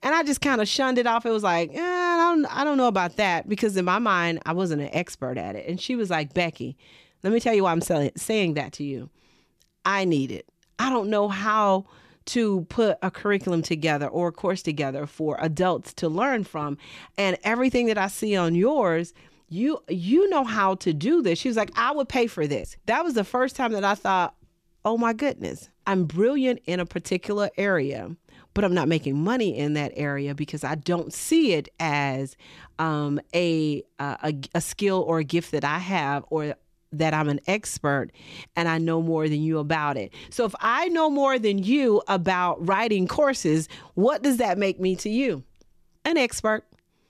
And I just kind of shunned it off. It was like, eh, I, don't, I don't know about that, because in my mind, I wasn't an expert at it. And she was like, Becky, let me tell you why I'm saying that to you. I need it. I don't know how to put a curriculum together or a course together for adults to learn from, and everything that I see on yours, you you know how to do this. She was like, "I would pay for this." That was the first time that I thought, "Oh my goodness, I'm brilliant in a particular area, but I'm not making money in that area because I don't see it as um, a, uh, a a skill or a gift that I have or." That I'm an expert and I know more than you about it. So, if I know more than you about writing courses, what does that make me to you? An expert.